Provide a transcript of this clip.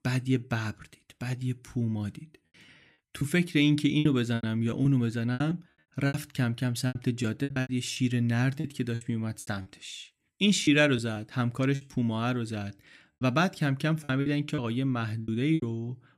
بعد یه ببر دید بعد یه پوما دید تو فکر اینکه اینو بزنم یا اونو بزنم رفت کم کم سمت جاده بعد یه شیر نردید که داشت میومد سمتش این شیره رو زد همکارش پوماه رو زد و بعد کم کم فهمیدن که آقای محدوده ای رو